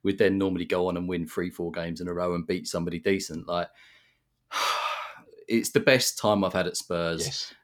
we'd then normally go on and win three, four games in a row and beat somebody decent. Like it's the best time I've had at Spurs.